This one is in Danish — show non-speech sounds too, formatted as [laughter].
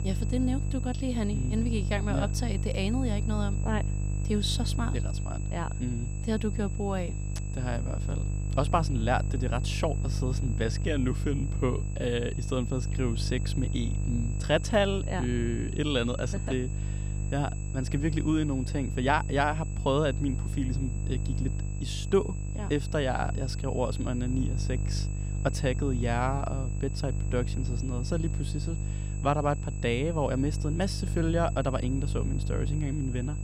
Ja, for det nævnte du godt lige, Hanni, mm. inden vi gik i gang med at Nej. optage. Det anede jeg ikke noget om. Nej. Det er jo så smart. Det er ret smart. Ja. Mm. Det har du gjort brug af. Det har jeg i hvert fald. Også bare sådan lært, at det er ret sjovt at sidde og sige, hvad skal jeg nu finde på, uh, i stedet for at skrive sex med en trætal, ja. øh, et eller andet. Altså, det, [laughs] ja, man skal virkelig ud i nogle ting. For jeg, jeg har prøvet, at min profil ligesom, uh, gik lidt i stå, ja. efter jeg, jeg skrev over, som man er 9 og 6 og takket jer og Bedside Productions og sådan noget. Så lige pludselig var der bare et par dage, hvor jeg mistede en masse følger og der var ingen, der så min stories, ikke engang mine venner.